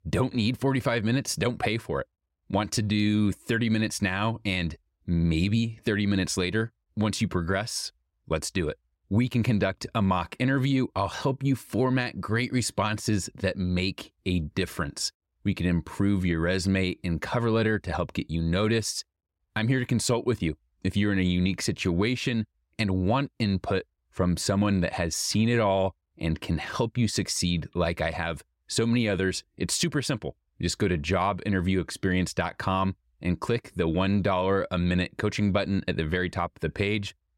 Don't need 45 minutes. Don't pay for it. Want to do 30 minutes now and maybe 30 minutes later? Once you progress, let's do it. We can conduct a mock interview. I'll help you format great responses that make a difference. We can improve your resume and cover letter to help get you noticed. I'm here to consult with you. If you're in a unique situation and want input from someone that has seen it all and can help you succeed, like I have so many others, it's super simple. You just go to jobinterviewexperience.com and click the $1 a minute coaching button at the very top of the page.